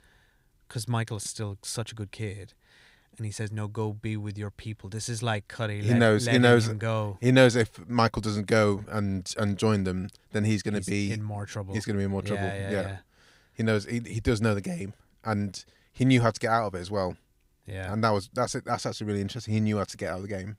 Cause Michael's still such a good kid, and he says, "No, go be with your people. This is like cutting. Let, he knows. He knows. Go. He knows if Michael doesn't go and and join them, then he's gonna he's be in more trouble. He's gonna be in more trouble. Yeah, yeah, yeah. yeah. He knows. He he does know the game, and he knew how to get out of it as well. Yeah. And that was that's That's actually really interesting. He knew how to get out of the game.